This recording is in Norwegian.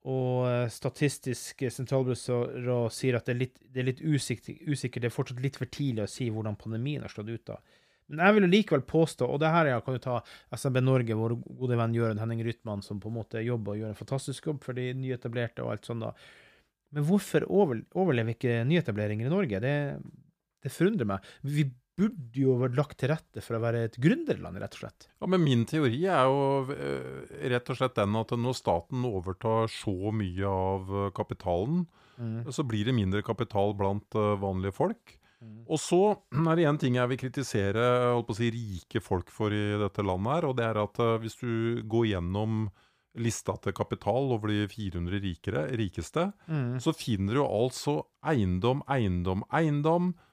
og og statistisk så, rå, sier at det er litt det er litt for for tidlig å si hvordan pandemien har slått ut da. men jeg vil jo jo likevel påstå og det her kan jo ta SMB Norge vår gode venn Gjøren, Henning Ryttmann, som på en en måte jobber og gjør en fantastisk jobb for de nyetablerte alt sånn men hvorfor overlever ikke nyetableringer i Norge? Det, det forundrer meg. Vi burde jo vært lagt til rette for å være et gründerland, rett og slett. Ja, Men min teori er jo rett og slett den at når staten overtar så mye av kapitalen, mm. så blir det mindre kapital blant vanlige folk. Mm. Og så er det én ting jeg vil kritisere holdt på å si, rike folk for i dette landet. her, og det er at hvis du går gjennom Lista til kapital over de 400 rikere, rikeste. Mm. Så finner du altså eiendom, eiendom, eiendom.